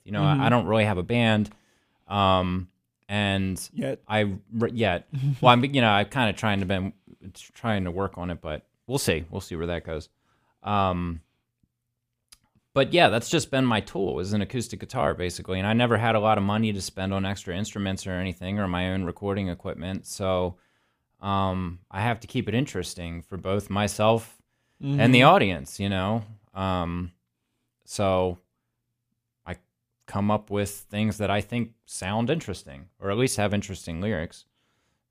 You know, mm. I, I don't really have a band. Um, and yet, I, r- yet, well, I'm, you know, I'm kind of trying to been, trying to work on it, but we'll see. We'll see where that goes. Um but yeah, that's just been my tool—is an acoustic guitar, basically. And I never had a lot of money to spend on extra instruments or anything, or my own recording equipment. So um, I have to keep it interesting for both myself mm-hmm. and the audience, you know. Um, so I come up with things that I think sound interesting, or at least have interesting lyrics.